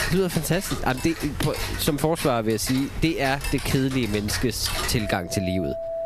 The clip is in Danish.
Det lyder fantastisk Jamen det, prøv, Som forsvarer vil jeg sige Det er det kedelige menneskes Tilgang til livet